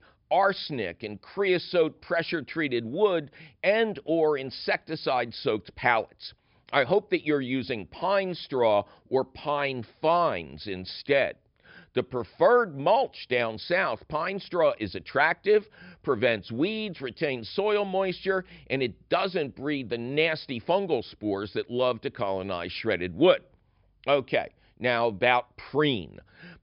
arsenic and creosote pressure treated wood, and or insecticide soaked pallets. I hope that you're using pine straw or pine fines instead. The preferred mulch down south, pine straw, is attractive, prevents weeds, retains soil moisture, and it doesn't breed the nasty fungal spores that love to colonize shredded wood. Okay, now about preen.